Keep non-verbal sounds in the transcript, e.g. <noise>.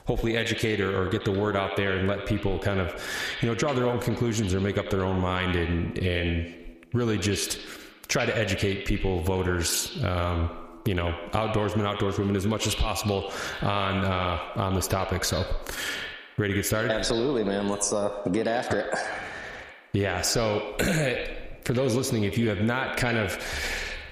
hopefully educate or, or get the word out there and let people kind of you know draw their own conclusions or make up their own mind and and really just try to educate people voters um, you know outdoorsmen outdoorswomen as much as possible on uh, on this topic so ready to get started absolutely man let's uh, get after it yeah so <clears throat> for those listening if you have not kind of